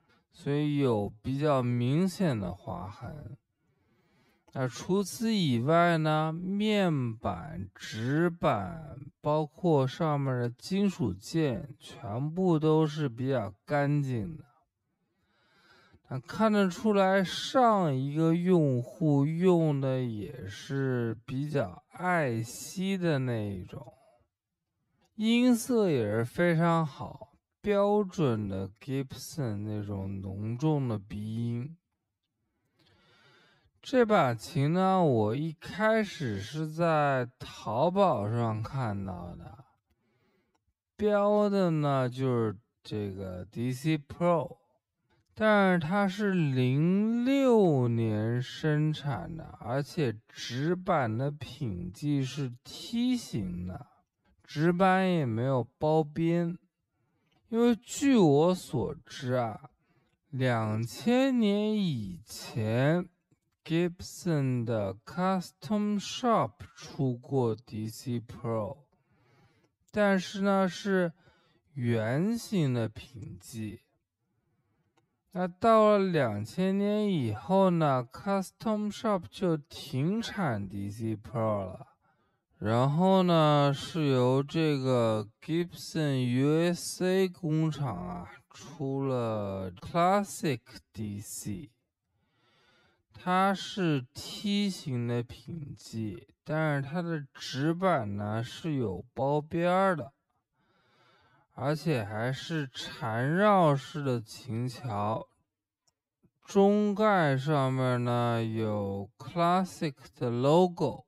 所以有比较明显的划痕，那除此以外呢，面板、纸板包括上面的金属件全部都是比较干净的。那看得出来，上一个用户用的也是比较爱惜的那一种，音色也是非常好，标准的 Gibson 那种浓重的鼻音。这把琴呢，我一开始是在淘宝上看到的，标的呢就是这个 DC Pro，但是它是零六年生产的，而且纸板的品级是梯形的，纸板也没有包边，因为据我所知啊。两千年以前，Gibson 的 Custom Shop 出过 DC Pro，但是呢是圆形的品记。那到了两千年以后呢，Custom Shop 就停产 DC Pro 了。然后呢是由这个 Gibson USA 工厂啊出了 Classic DC，它是梯形的品记，但是它的纸板呢是有包边的，而且还是缠绕式的琴桥，中盖上面呢有 Classic 的 logo